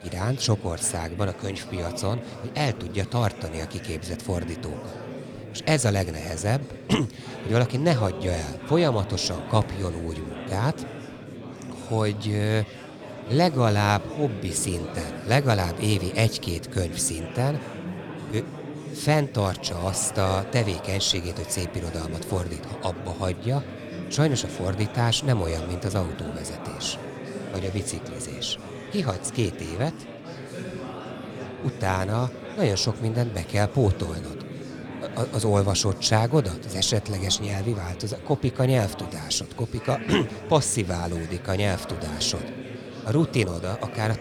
iránt, sok országban, a könyvpiacon, hogy el tudja tartani a kiképzett fordítókat. És mm. ez a legnehezebb, hogy valaki ne hagyja el, folyamatosan kapjon úgy munkát, hogy legalább hobbi szinten, legalább évi egy-két könyv szinten ő fenntartsa azt a tevékenységét, hogy szépirodalmat irodalmat fordít, ha abba hagyja, Sajnos a fordítás nem olyan, mint az autóvezetés, vagy a biciklizés. Kihagysz két évet, utána nagyon sok mindent be kell pótolnod. Az olvasottságodat, az esetleges nyelvi változat, kopik a nyelvtudásod, kopik a passziválódik a nyelvtudásod. A rutinod, akár a